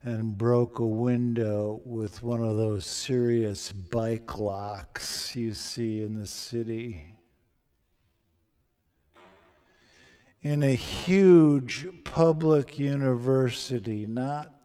and broke a window with one of those serious bike locks you see in the city. In a huge public university not